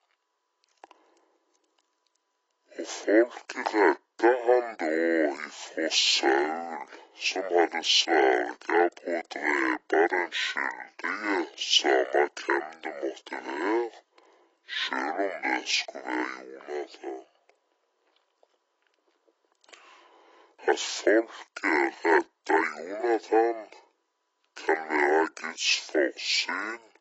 Og folket redda han da ifra Saul, som hadde sverga på å drepe den skyldige, samme hvem det måtte være, sjøl om det skulle være Jonathan. At folket redda Jonathan kan være Guds forsyn.